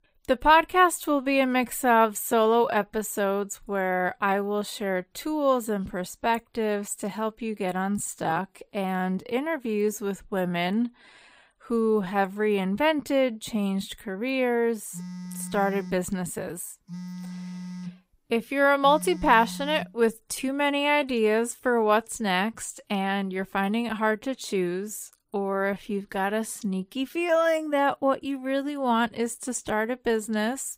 The podcast will be a mix of solo episodes where I will share tools and perspectives to help you get unstuck and interviews with women who have reinvented, changed careers, started businesses. If you're a multi passionate with too many ideas for what's next and you're finding it hard to choose, or if you've got a sneaky feeling that what you really want is to start a business,